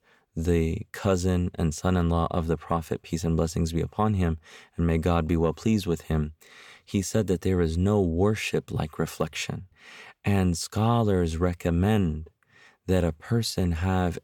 The cousin and son in law of the prophet, peace and blessings be upon him, and may God be well pleased with him. He said that there is no worship like reflection. And scholars recommend that a person have